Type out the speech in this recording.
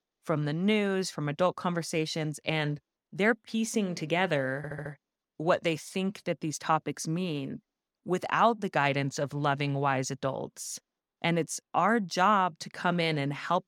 from the news from adult conversations and they're piecing together what they think that these topics mean without the guidance of loving wise adults and it's our job to come in and help